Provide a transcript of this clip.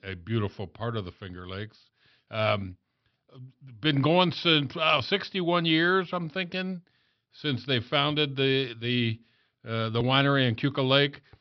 a beautiful part of the Finger Lakes, um, been going since uh, 61 years. I'm thinking. Since they founded the the uh, the winery in Cuca Lake,